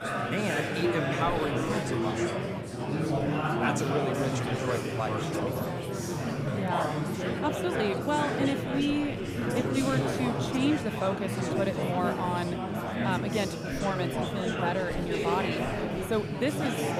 and eat empowering foods emotionally that's a really rich and enjoyable life to me yeah absolutely well and if we if we were to change the focus and put it more on um, again to performance and feeling better in your body so this is